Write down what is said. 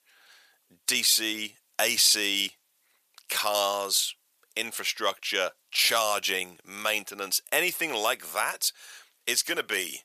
dc ac cars infrastructure charging maintenance anything like that it's going to be